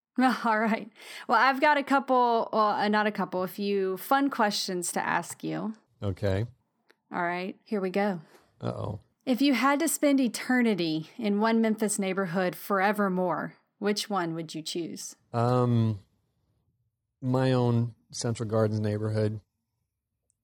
All right. Well, I've got a couple, well, not a couple, a few fun questions to ask you. Okay. All right. Here we go. uh Oh. If you had to spend eternity in one Memphis neighborhood forevermore, which one would you choose? Um, my own Central Gardens neighborhood.